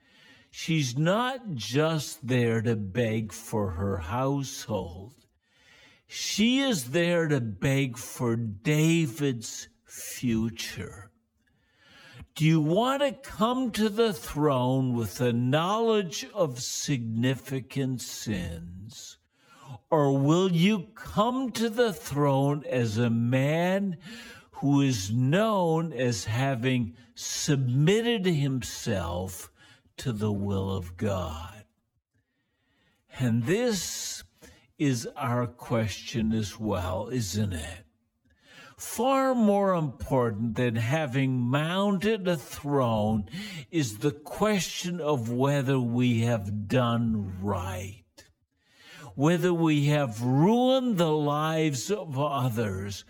she's not just there to beg for her household she is there to beg for david's future do you want to come to the throne with a knowledge of significant sins or will you come to the throne as a man who is known as having submitted himself to the will of god and this is our question as well isn't it far more important than having mounted a throne is the question of whether we have done right whether we have ruined the lives of others